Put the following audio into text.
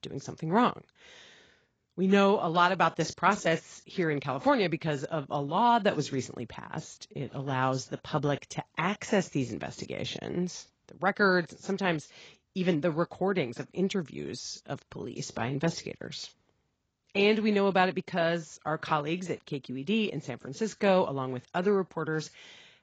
doing something wrong. We know a lot about this process here in California because of a law that was recently passed. It allows the public to access these investigations, the records, and sometimes even the recordings of interviews of police by investigators. And we know about it because our colleagues at KQED in San Francisco, along with other reporters,